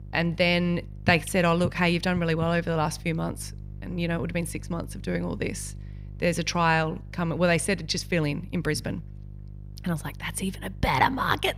And then they said, "Oh, look, hey, you've done really well over the last few months. And you know, it would have been six months of doing all this. There's a trial coming. Well, they said to just fill in in Brisbane." And I was like, that's even a better market